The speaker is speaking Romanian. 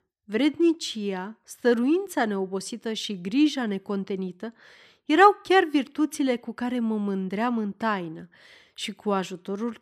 vrednicia, stăruința neobosită și grija necontenită erau chiar virtuțile cu care mă mândream în taină și cu ajutorul